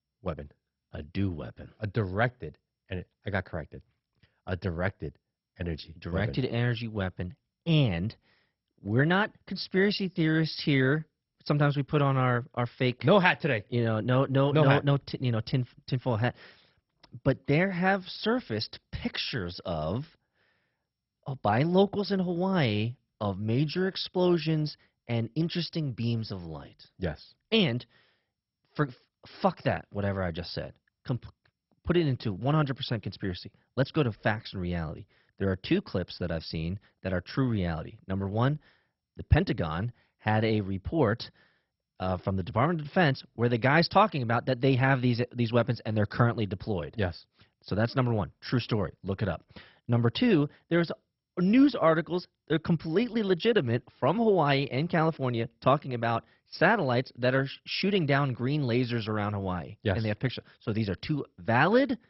weapon, a do weapon, a directed, and I got corrected, a directed energy, directed weapon. energy weapon, and we're not conspiracy theorists here. Sometimes we put on our, our fake no hat today, you know, no no no no, no t- you know tin tin full hat, but there have surfaced pictures of oh, by locals in Hawaii. Of major explosions and interesting beams of light. Yes. And for, f- fuck that, whatever I just said. Com- put it into 100% conspiracy. Let's go to facts and reality. There are two clips that I've seen that are true reality. Number one, the Pentagon had a report uh, from the Department of Defense where the guy's talking about that they have these these weapons and they're currently deployed. Yes. So that's number one, true story. Look it up. Number two, there's news articles they're completely legitimate from hawaii and california talking about satellites that are shooting down green lasers around hawaii yes. and they have pictures so these are two valid